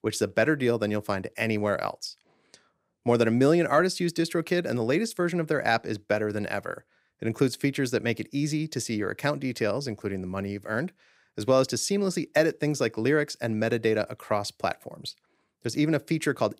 which is a better deal than you'll find anywhere else. More than a million artists use DistroKid, and the latest version of their app is better than ever. It includes features that make it easy to see your account details, including the money you've earned, as well as to seamlessly edit things like lyrics and metadata across platforms. There's even a feature called